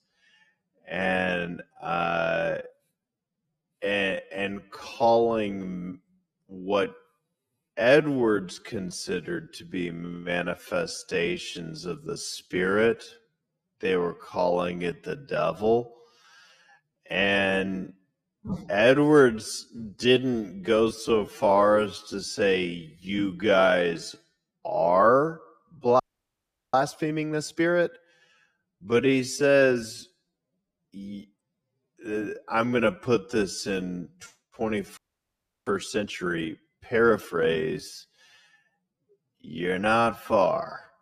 and, uh, and and calling what Edwards considered to be manifestations of the spirit. They were calling it the devil, and Edwards didn't go so far as to say you guys are blaspheming the spirit, but he says. I'm going to put this in 21st century paraphrase. You're not far.